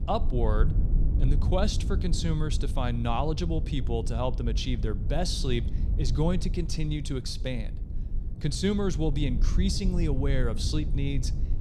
upward, and the quest for consumers to find knowledgeable people to help them achieve their best sleep is going to continue to expand. Consumers will be increasingly aware of sleep needs,